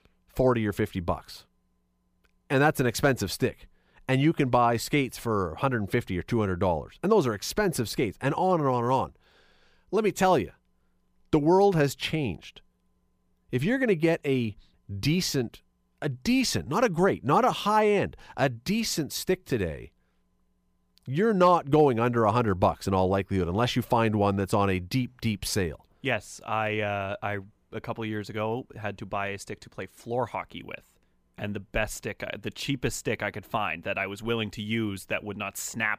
40 or 50 bucks and that's an expensive stick and you can buy skates for 150 or 200 dollars and those are expensive skates and on and on and on let me tell you the world has changed if you're going to get a decent a decent not a great not a high end a decent stick today you're not going under a hundred bucks in all likelihood unless you find one that's on a deep deep sale yes i, uh, I a couple of years ago had to buy a stick to play floor hockey with and the best stick the cheapest stick i could find that i was willing to use that would not